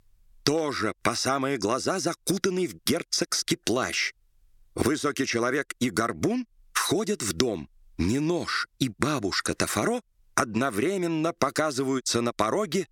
тоже по самые глаза закутанный в герцогский плащ. Высокий человек и горбун входят в дом. Не нож и бабушка Тафоро одновременно показываются на пороге